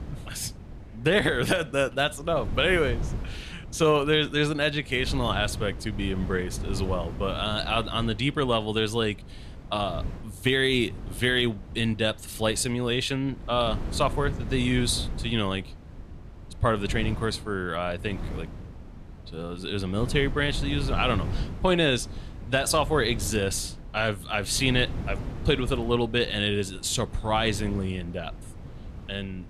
there. That, that That's enough. But, anyways, so there's there's an educational aspect to be embraced as well. But, uh, out, on the deeper level, there's like, uh, very very in depth flight simulation uh software that they use to you know like as part of the training course for uh, I think like so there's it was, it was a military branch that uses I don't know point is that software exists I've I've seen it I've played with it a little bit and it is surprisingly in depth and